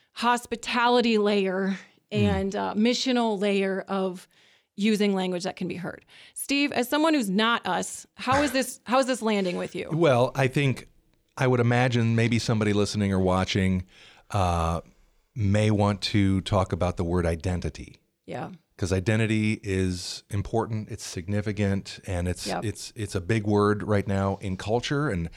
hospitality layer and mm. uh, missional layer of using language that can be heard. Steve, as someone who's not us, how is this how is this landing with you? Well, I think. I would imagine maybe somebody listening or watching uh, may want to talk about the word identity. Yeah, because identity is important. It's significant, and it's yep. it's it's a big word right now in culture. And